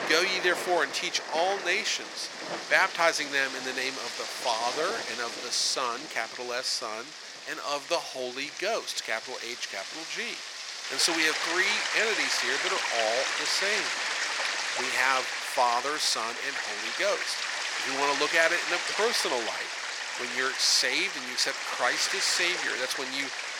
Go ye therefore and teach all nations Baptizing them in the name of the Father and of the Son, capital S, Son, and of the Holy Ghost, capital H, capital G. And so we have three entities here that are all the same. We have Father, Son, and Holy Ghost. If you want to look at it in a personal light, when you're saved and you accept Christ as savior that's when you